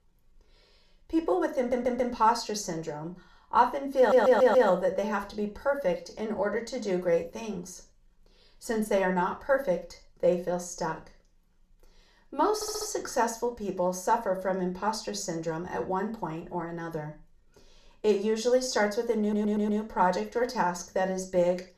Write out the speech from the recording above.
People with imposter syndrome often feel that they have to be perfect in order to do great things. Since they are not perfect, they feel stuck. Most successful people suffer from imposter syndrome at one point or another. It usually starts with a new project or task that is big,